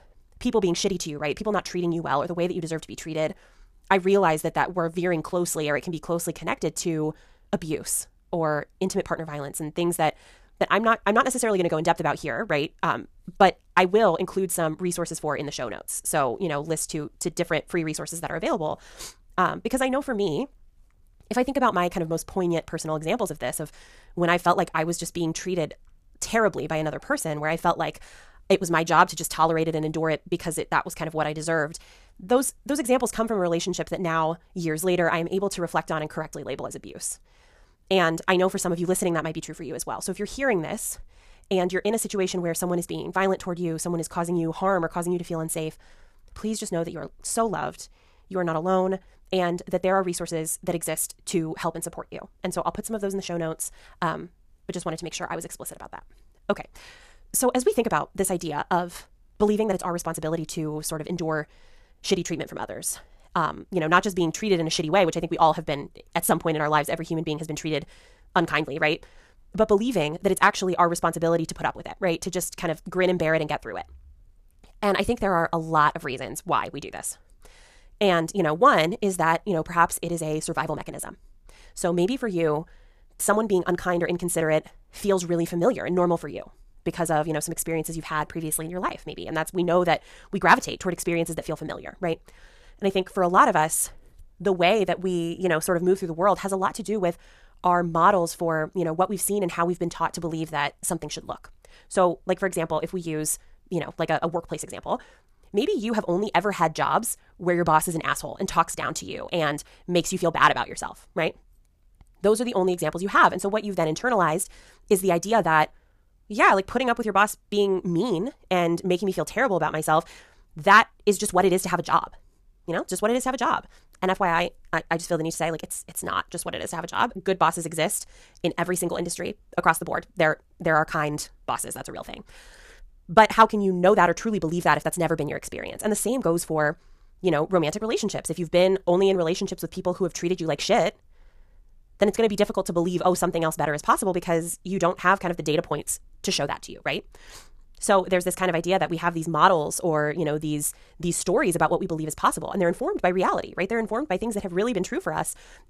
people being shitty to you, right? People not treating you well or the way that you deserve to be treated i realize that that we're veering closely or it can be closely connected to abuse or intimate partner violence and things that that i'm not i'm not necessarily going to go in depth about here right um, but i will include some resources for in the show notes so you know list to to different free resources that are available um, because i know for me if I think about my kind of most poignant personal examples of this, of when I felt like I was just being treated terribly by another person, where I felt like it was my job to just tolerate it and endure it because it, that was kind of what I deserved, those, those examples come from a relationship that now, years later, I am able to reflect on and correctly label as abuse. And I know for some of you listening, that might be true for you as well. So if you're hearing this, and you're in a situation where someone is being violent toward you, someone is causing you harm or causing you to feel unsafe, please just know that you are so loved, you are not alone, and that there are resources that exist to help and support you. And so I'll put some of those in the show notes, um, but just wanted to make sure I was explicit about that. Okay. So as we think about this idea of, Believing that it's our responsibility to sort of endure shitty treatment from others. Um, you know, not just being treated in a shitty way, which I think we all have been at some point in our lives, every human being has been treated unkindly, right? But believing that it's actually our responsibility to put up with it, right? To just kind of grin and bear it and get through it. And I think there are a lot of reasons why we do this. And, you know, one is that, you know, perhaps it is a survival mechanism. So maybe for you, someone being unkind or inconsiderate feels really familiar and normal for you because of, you know, some experiences you've had previously in your life, maybe. And that's, we know that we gravitate toward experiences that feel familiar, right? And I think for a lot of us, the way that we, you know, sort of move through the world has a lot to do with. Are models for you know what we've seen and how we've been taught to believe that something should look. So, like for example, if we use, you know, like a, a workplace example, maybe you have only ever had jobs where your boss is an asshole and talks down to you and makes you feel bad about yourself, right? Those are the only examples you have. And so what you've then internalized is the idea that, yeah, like putting up with your boss being mean and making me feel terrible about myself that is just what it is to have a job you know it's just what it is to have a job and fyi I, I just feel the need to say like it's it's not just what it is to have a job good bosses exist in every single industry across the board there there are kind bosses that's a real thing but how can you know that or truly believe that if that's never been your experience and the same goes for you know, romantic relationships. If you've been only in relationships with people who have treated you like shit, then it's going to be difficult to believe oh something else better is possible because you don't have kind of the data points to show that to you, right? So there's this kind of idea that we have these models or, you know, these these stories about what we believe is possible and they're informed by reality, right? They're informed by things that have really been true for us